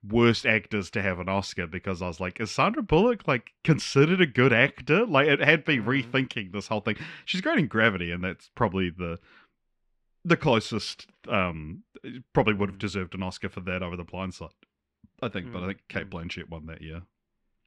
worst actors to have an Oscar because I was like, is Sandra Bullock like considered a good actor? Like, it had been mm-hmm. rethinking this whole thing. She's great in Gravity, and that's probably the the closest. Um, probably would have deserved an Oscar for that over the Blind Side, I think. Mm-hmm. But I think Kate mm-hmm. Blanchett won that year. Right.